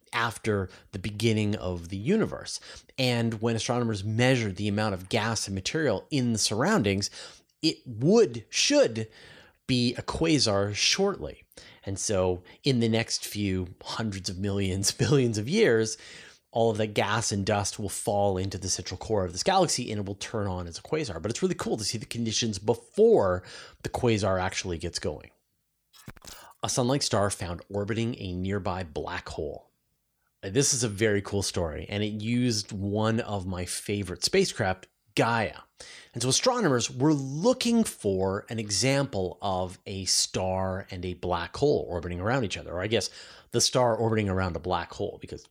after the beginning of the universe. And when astronomers measured the amount of gas and material in the surroundings, it would, should, be a quasar shortly. And so, in the next few hundreds of millions, billions of years, all of that gas and dust will fall into the central core of this galaxy and it will turn on as a quasar. But it's really cool to see the conditions before the quasar actually gets going. A sun like star found orbiting a nearby black hole. Now, this is a very cool story, and it used one of my favorite spacecraft. Gaia. And so astronomers were looking for an example of a star and a black hole orbiting around each other, or I guess the star orbiting around a black hole, because